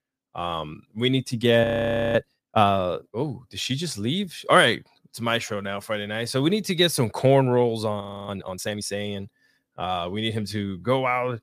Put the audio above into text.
um, we need to get uh oh, did she just leave? All right, it's my show now, Friday night. So we need to get some corn rolls on on Sammy saying Uh, we need him to go out